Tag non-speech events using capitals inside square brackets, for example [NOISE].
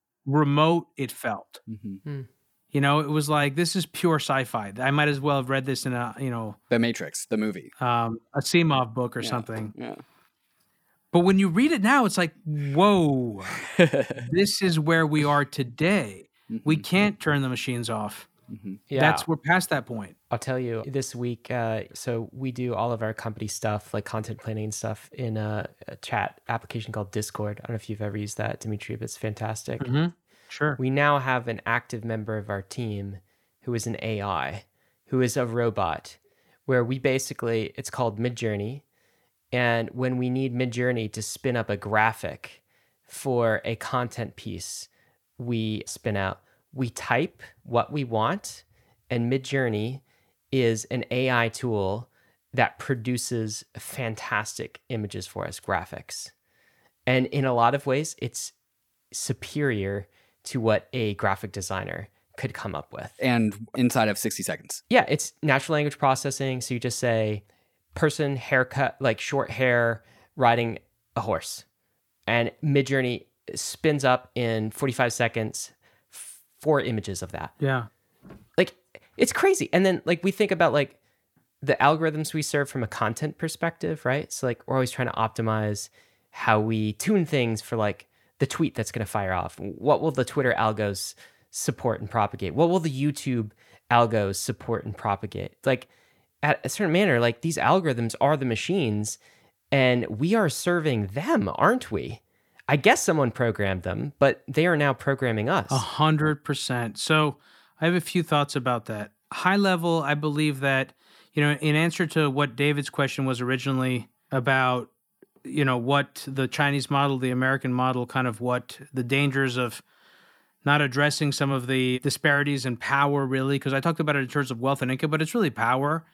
remote it felt. Mm-hmm. Mm. You know, it was like, this is pure sci-fi. I might as well have read this in a, you know. The Matrix, the movie. Um, a Seamov book or yeah. something. Yeah. But when you read it now, it's like, whoa, [LAUGHS] this is where we are today. Mm-hmm. We can't turn the machines off. Mm-hmm. Yeah. That's we're past that point. I'll tell you this week. Uh, so, we do all of our company stuff, like content planning and stuff, in a, a chat application called Discord. I don't know if you've ever used that, Dimitri, but it's fantastic. Mm-hmm. Sure. We now have an active member of our team who is an AI, who is a robot, where we basically, it's called Midjourney. And when we need Midjourney to spin up a graphic for a content piece, we spin out. We type what we want, and Midjourney is an AI tool that produces fantastic images for us, graphics. And in a lot of ways, it's superior to what a graphic designer could come up with. And inside of 60 seconds. Yeah, it's natural language processing. So you just say person haircut like short hair riding a horse. And mid-journey spins up in 45 seconds four images of that. Yeah. Like it's crazy. And then like we think about like the algorithms we serve from a content perspective, right? So like we're always trying to optimize how we tune things for like the tweet that's going to fire off. What will the Twitter algos support and propagate? What will the YouTube algos support and propagate? Like at a certain manner, like these algorithms are the machines and we are serving them, aren't we? I guess someone programmed them, but they are now programming us. A hundred percent. So I have a few thoughts about that. High level, I believe that, you know, in answer to what David's question was originally about, you know, what the Chinese model, the American model, kind of what the dangers of not addressing some of the disparities in power really, because I talked about it in terms of wealth and income, but it's really power